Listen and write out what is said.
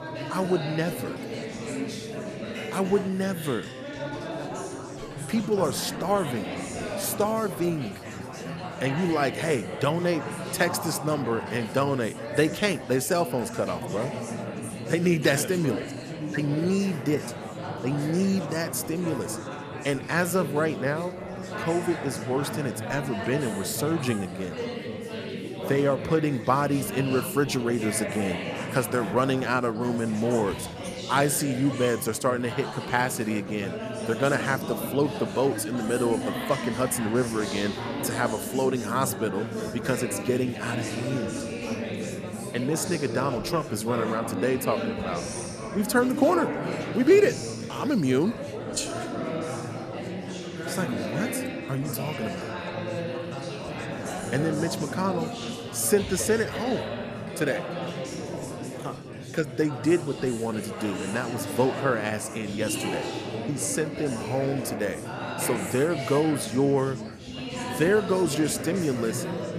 i would never i would never people are starving bro starving yeah and you like hey donate text this number and donate they can't their cell phones cut off bro they need that stimulus right. they That's- need it they need that stimulus and as of right now, COVID is worse than it's ever been, and we're surging again. They are putting bodies in refrigerators again because they're running out of room in morgues. ICU beds are starting to hit capacity again. They're going to have to float the boats in the middle of the fucking Hudson River again to have a floating hospital because it's getting out of hand. And this nigga, Donald Trump, is running around today talking about we've turned the corner, we beat it. I'm immune. Tch it's like what are you talking about and then mitch mcconnell sent the senate home today huh because they did what they wanted to do and that was vote her ass in yesterday he sent them home today so there goes your there goes your stimulus